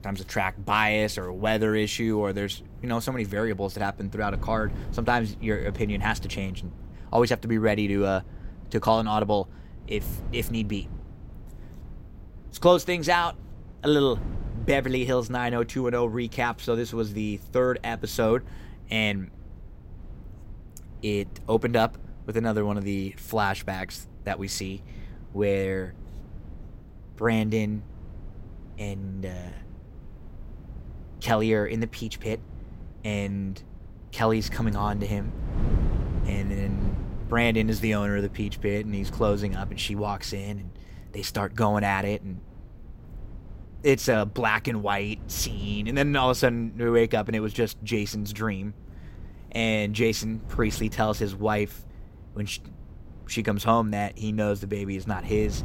a track bias or a weather issue, or there's you know so many variables that happen throughout a card. Sometimes your opinion has to change, and always have to be ready to uh, to call an audible if if need be. Let's close things out a little Beverly Hills 90210 recap. So this was the third episode and it opened up with another one of the flashbacks that we see where brandon and uh, kelly are in the peach pit and kelly's coming on to him and then brandon is the owner of the peach pit and he's closing up and she walks in and they start going at it and it's a black and white scene. And then all of a sudden, we wake up and it was just Jason's dream. And Jason Priestley tells his wife when she, she comes home that he knows the baby is not his